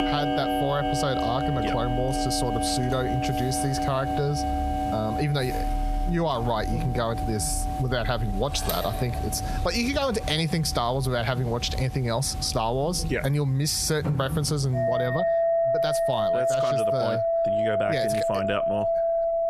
had that four episode arc in the yep. Clone Wars to sort of pseudo introduce these characters, um, even though. You, you are right. You can go into this without having watched that. I think it's like you can go into anything Star Wars without having watched anything else Star Wars, yeah, and you'll miss certain references and whatever, but that's fine. That's, like, that's kind just of the, the point. Then you go back yeah, and you find it, out more,